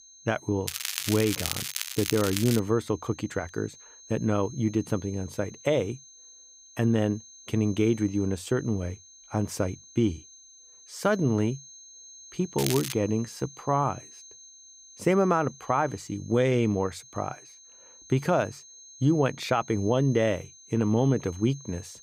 that rule's way gone that there are universal cookie trackers that know you did something on site A and then can engage with you in a certain way. On site B. Suddenly, people were getting surprised. Same amount of privacy, way more surprise. Because you went shopping one day in a moment of weakness